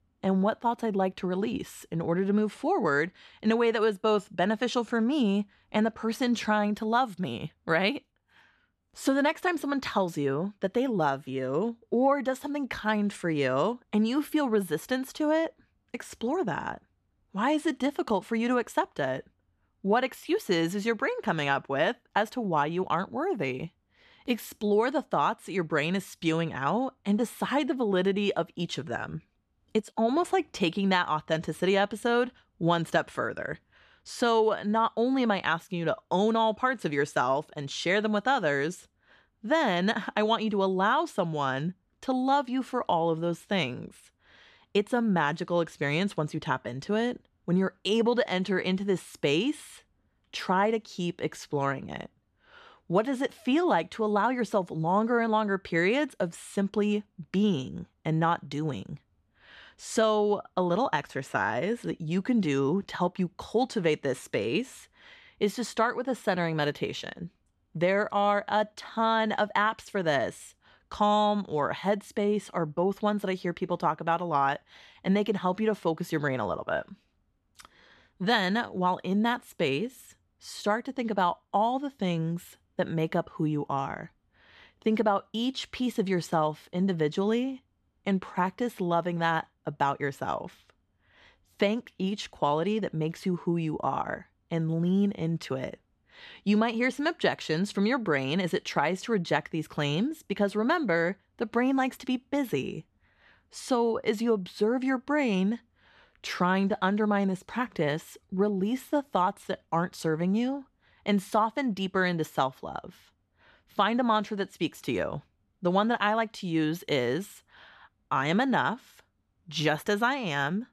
and what thoughts I'd like to release in order to move forward in a way that was both beneficial for me and the person trying to love me, right? So the next time someone tells you that they love you or does something kind for you and you feel resistance to it, explore that. Why is it difficult for you to accept it? What excuses is your brain coming up with as to why you aren't worthy? Explore the thoughts that your brain is spewing out and decide the validity of each of them. It's almost like taking that authenticity episode one step further. So, not only am I asking you to own all parts of yourself and share them with others, then I want you to allow someone to love you for all of those things. It's a magical experience once you tap into it. When you're able to enter into this space, try to keep exploring it. What does it feel like to allow yourself longer and longer periods of simply being and not doing? So, a little exercise that you can do to help you cultivate this space is to start with a centering meditation. There are a ton of apps for this. Calm or headspace are both ones that I hear people talk about a lot, and they can help you to focus your brain a little bit. Then, while in that space, start to think about all the things that make up who you are. Think about each piece of yourself individually and practice loving that about yourself. Thank each quality that makes you who you are and lean into it. You might hear some objections from your brain as it tries to reject these claims because remember, the brain likes to be busy. So, as you observe your brain trying to undermine this practice, release the thoughts that aren't serving you and soften deeper into self love. Find a mantra that speaks to you. The one that I like to use is I am enough, just as I am